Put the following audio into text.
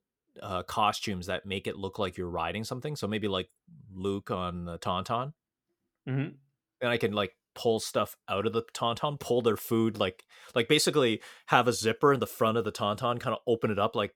Uh, costumes that make it look like you're riding something. So maybe like Luke on the Tauntaun mm-hmm. and I can like pull stuff out of the Tauntaun, pull their food, like, like basically have a zipper in the front of the Tauntaun, kind of open it up.